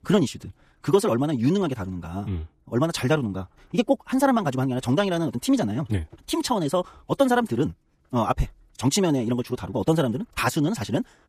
그런 이슈들. 그것을 얼마나 유능하게 다루는가, 음. 얼마나 잘 다루는가. 이게 꼭한 사람만 가지고 하는 게 아니라 정당이라는 어떤 팀이잖아요. 네. 팀 차원에서 어떤 사람들은, 어, 앞에 정치면에 이런 걸 주로 다루고 어떤 사람들은 다수는 사실은